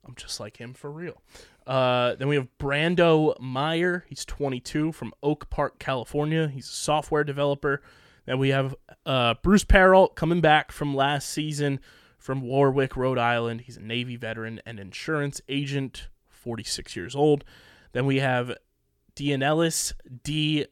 I'm just like him for real. Uh, then we have Brando Meyer. He's 22 from Oak Park, California. He's a software developer. Then we have uh, Bruce Peralt coming back from last season from Warwick, Rhode Island. He's a Navy veteran and insurance agent, 46 years old. Then we have Dean Ellis, D.